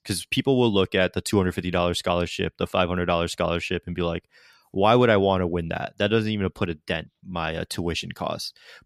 because people will look at the $250 scholarship, the $500 scholarship, and be like, why would i want to win that that doesn't even put a dent my uh, tuition costs.